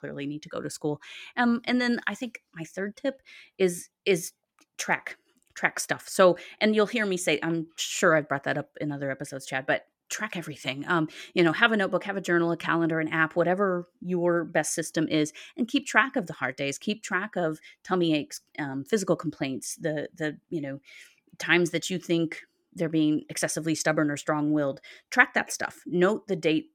need to go to school. Um, and then I think my third tip is is track track stuff. So and you'll hear me say I'm sure I've brought that up in other episodes, Chad, but. Track everything. Um, you know, have a notebook, have a journal, a calendar, an app, whatever your best system is, and keep track of the hard days. Keep track of tummy aches, um, physical complaints, the the you know times that you think they're being excessively stubborn or strong willed. Track that stuff. Note the date,